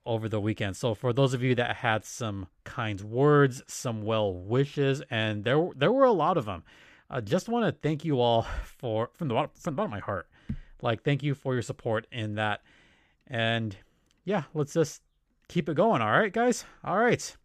over the weekend so for those of you that had some kind words some well wishes and there, there were a lot of them i just want to thank you all for from the, from the bottom of my heart like thank you for your support in that and yeah, let's just keep it going. All right, guys. All right.